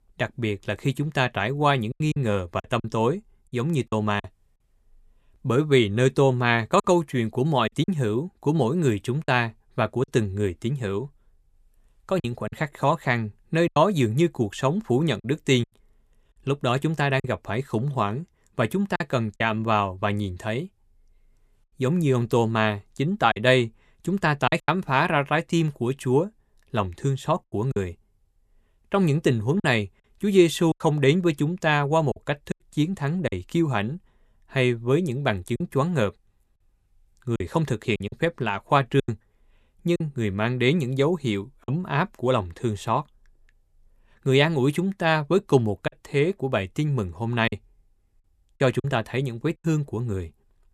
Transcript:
đặc biệt là khi chúng ta trải qua những nghi ngờ và tâm tối, giống như Tô Ma bởi vì nơi tô ma có câu chuyện của mọi tín hữu, của mỗi người chúng ta và của từng người tín hữu. Có những khoảnh khắc khó khăn, nơi đó dường như cuộc sống phủ nhận đức tin. Lúc đó chúng ta đang gặp phải khủng hoảng và chúng ta cần chạm vào và nhìn thấy. Giống như ông tô ma, chính tại đây, chúng ta tái khám phá ra trái tim của Chúa, lòng thương xót của người. Trong những tình huống này, Chúa Giêsu không đến với chúng ta qua một cách thức chiến thắng đầy kiêu hãnh, hay với những bằng chứng choáng ngợp. Người không thực hiện những phép lạ khoa trương, nhưng người mang đến những dấu hiệu ấm áp của lòng thương xót. Người an ủi chúng ta với cùng một cách thế của bài tin mừng hôm nay, cho chúng ta thấy những vết thương của người.